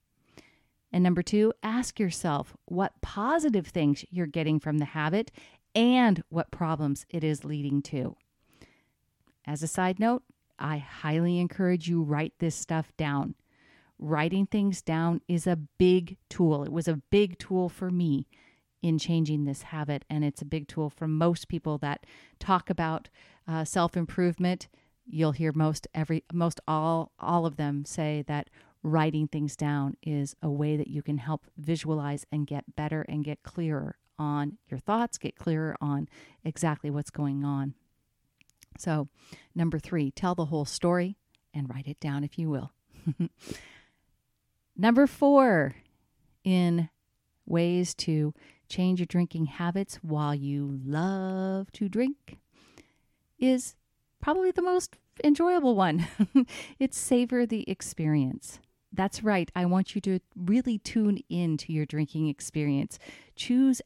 and number two ask yourself what positive things you're getting from the habit and what problems it is leading to as a side note i highly encourage you write this stuff down writing things down is a big tool it was a big tool for me in changing this habit and it's a big tool for most people that talk about uh, self-improvement you'll hear most, every, most all, all of them say that writing things down is a way that you can help visualize and get better and get clearer on your thoughts, get clearer on exactly what's going on. So, number 3, tell the whole story and write it down if you will. number 4 in ways to change your drinking habits while you love to drink is probably the most enjoyable one. it's savor the experience that's right i want you to really tune in to your drinking experience choose